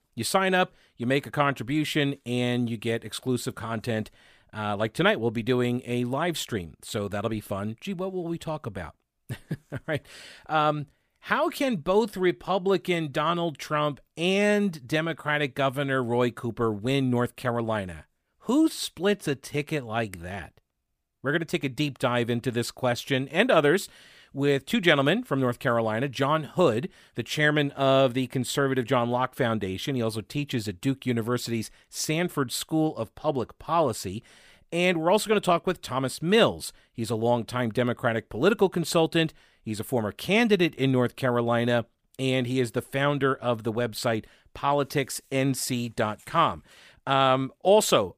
you sign up you make a contribution and you get exclusive content. Uh, like tonight, we'll be doing a live stream. So that'll be fun. Gee, what will we talk about? All right. Um, how can both Republican Donald Trump and Democratic Governor Roy Cooper win North Carolina? Who splits a ticket like that? We're going to take a deep dive into this question and others. With two gentlemen from North Carolina, John Hood, the chairman of the conservative John Locke Foundation. He also teaches at Duke University's Sanford School of Public Policy. And we're also going to talk with Thomas Mills. He's a longtime Democratic political consultant, he's a former candidate in North Carolina, and he is the founder of the website PoliticsNC.com. Um, also,